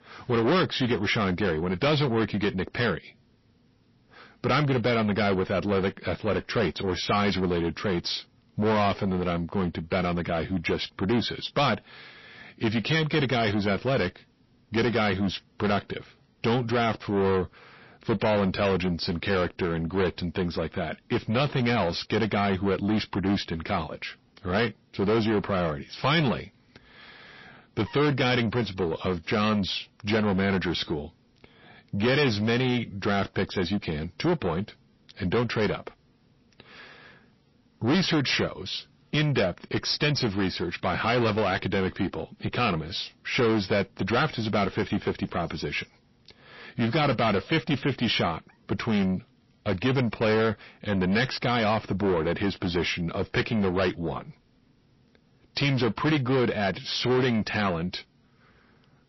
When it works, you get Rashawn Gary. When it doesn't work, you get Nick Perry. But I'm gonna bet on the guy with athletic athletic traits or size-related traits more often than that I'm going to bet on the guy who just produces. But if you can't get a guy who's athletic, Get a guy who's productive. Don't draft for football intelligence and character and grit and things like that. If nothing else, get a guy who at least produced in college. All right. So those are your priorities. Finally, the third guiding principle of John's general manager school get as many draft picks as you can to a point and don't trade up. Research shows. In depth, extensive research by high level academic people, economists, shows that the draft is about a 50 50 proposition. You've got about a 50 50 shot between a given player and the next guy off the board at his position of picking the right one. Teams are pretty good at sorting talent